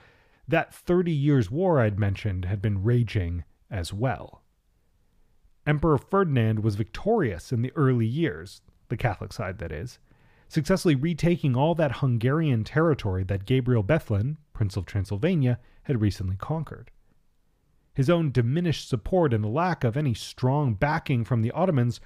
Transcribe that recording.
that 30 years war I'd mentioned had been raging as well. Emperor Ferdinand was victorious in the early years, the Catholic side that is, successfully retaking all that Hungarian territory that Gabriel Bethlen, Prince of Transylvania, had recently conquered. His own diminished support and the lack of any strong backing from the Ottomans